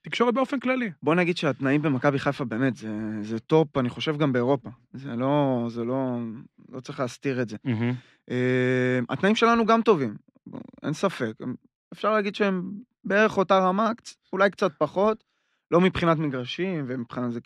באופן כללי? בוא נגיד שהתנאים במכבי חיפה באמת, זה, זה טופ, אני חושב, גם באירופה. זה לא, זה לא, לא צריך להסתיר את זה. Mm-hmm. Uh, התנאים שלנו גם טובים, אין ספק. אפשר להגיד שהם בערך אותה רמה, אולי קצת פחות. לא מבחינת מגרשים, ומבחינת זה